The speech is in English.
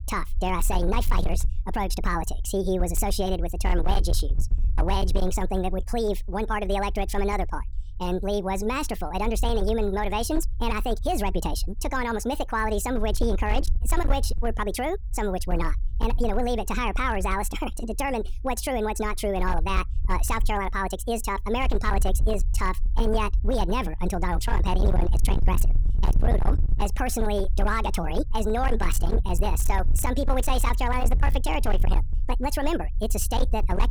tough dare i say knife fighters approach to politics he, he was associated with the term wedge issues a wedge being something that would cleave one part of the electorate from another part and lee was masterful at understanding human motivations and I think his reputation took on almost mythic qualities, some of which he encouraged, some of which were probably true, some of which were not. And, you know, we'll leave it to higher powers, Alistair, to determine what's true and what's not true in all of that. Uh, South Carolina politics is tough, American politics is tough. And yet, we had never, until Donald Trump, had anyone as transgressive, as brutal. As personally derogatory, as norm busting as this. So, some people would say South Carolina is the perfect territory for him. But let's remember, it's a state that